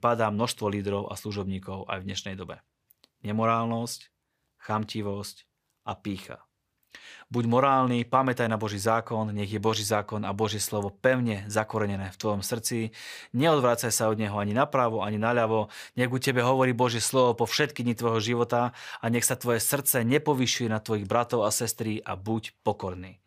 padá množstvo lídrov a služobníkov aj v dnešnej dobe. Nemorálnosť, chamtivosť, a pícha. Buď morálny, pamätaj na Boží zákon, nech je Boží zákon a Božie slovo pevne zakorenené v tvojom srdci. Neodvrácaj sa od neho ani na právo, ani na ľavo. Nech u tebe hovorí Božie slovo po všetky dni tvojho života a nech sa tvoje srdce nepovyšuje na tvojich bratov a sestri a buď pokorný.